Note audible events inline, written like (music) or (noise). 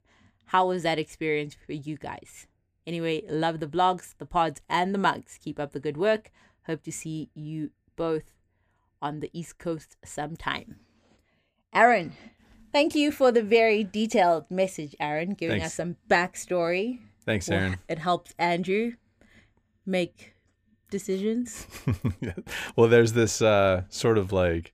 how was that experience for you guys? anyway, love the blogs, the pods, and the mugs. keep up the good work. hope to see you both. On the East Coast, sometime, Aaron. Thank you for the very detailed message, Aaron. Giving Thanks. us some backstory. Thanks, Aaron. It helps Andrew make decisions. (laughs) well, there's this uh, sort of like